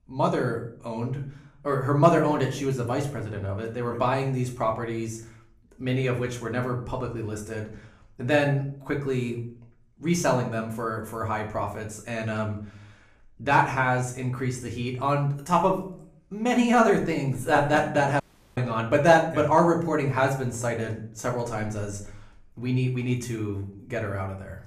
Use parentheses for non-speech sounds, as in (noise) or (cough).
mother owned or her mother owned it she was the vice president of it they were right. buying these properties many of which were never publicly listed and then quickly reselling them for for high profits and um that has increased the heat on top of many other things that (laughs) that that have going on but that yeah. but our reporting has been cited several times as we need we need to get her out of there,